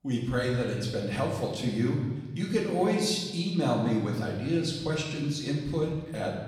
We pray that it's been helpful to you. You can always email me with ideas, questions, input at